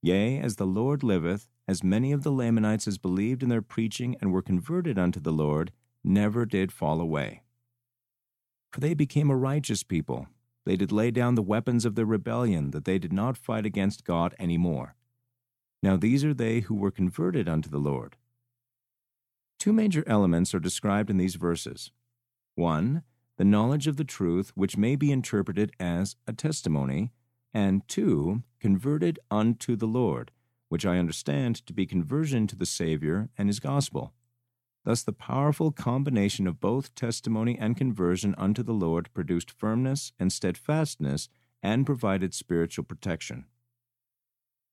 yea, as the Lord liveth as many of the Lamanites as believed in their preaching and were converted unto the Lord, never did fall away, for they became a righteous people, they did lay down the weapons of their rebellion that they did not fight against God any more. Now these are they who were converted unto the Lord. Two major elements are described in these verses. One, the knowledge of the truth, which may be interpreted as a testimony, and two, converted unto the Lord, which I understand to be conversion to the Savior and his gospel. Thus, the powerful combination of both testimony and conversion unto the Lord produced firmness and steadfastness and provided spiritual protection.